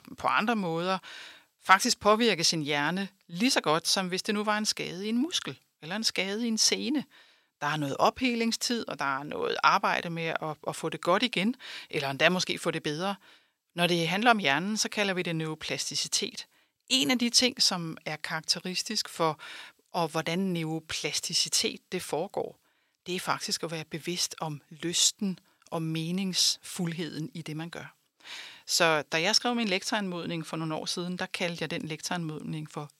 på andre måder faktisk påvirke sin hjerne lige så godt, som hvis det nu var en skade i en muskel eller en skade i en scene. Der er noget ophelingstid, og der er noget arbejde med at, at få det godt igen, eller endda måske få det bedre. Når det handler om hjernen, så kalder vi det neuroplasticitet. En af de ting, som er karakteristisk for, og hvordan neuroplasticitet det foregår, det er faktisk at være bevidst om lysten og meningsfuldheden i det, man gør. Så da jeg skrev min lektoranmodning for nogle år siden, der kaldte jeg den lektoranmodning for